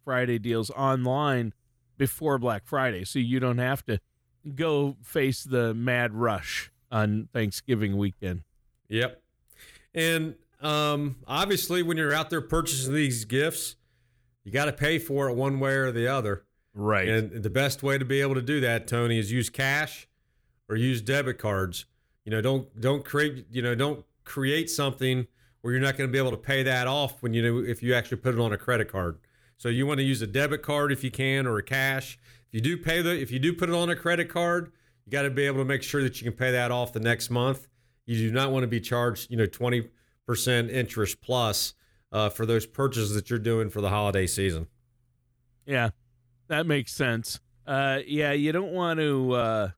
Friday deals online before Black Friday. So you don't have to go face the mad rush on Thanksgiving weekend. Yep. And um, obviously, when you're out there purchasing these gifts, you got to pay for it one way or the other right and the best way to be able to do that Tony is use cash or use debit cards you know don't don't create you know don't create something where you're not going to be able to pay that off when you know if you actually put it on a credit card. So you want to use a debit card if you can or a cash if you do pay the if you do put it on a credit card you got to be able to make sure that you can pay that off the next month. you do not want to be charged you know 20% interest plus uh, for those purchases that you're doing for the holiday season Yeah. That makes sense. Uh, yeah, you don't want to. Uh,